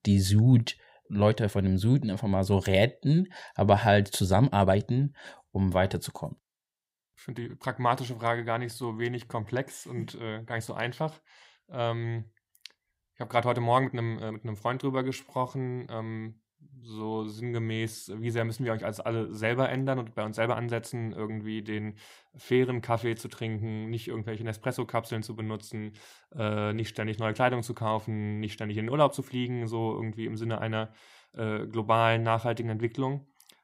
die Leute von dem Süden einfach mal so retten, aber halt zusammenarbeiten, um weiterzukommen. Ich finde die pragmatische Frage gar nicht so wenig komplex und äh, gar nicht so einfach. Ähm, ich habe gerade heute Morgen mit einem äh, Freund drüber gesprochen. Ähm, so sinngemäß, wie sehr müssen wir euch als alle selber ändern und bei uns selber ansetzen, irgendwie den fairen Kaffee zu trinken, nicht irgendwelche Nespresso-Kapseln zu benutzen, äh, nicht ständig neue Kleidung zu kaufen, nicht ständig in den Urlaub zu fliegen, so irgendwie im Sinne einer äh, globalen, nachhaltigen Entwicklung. Äh,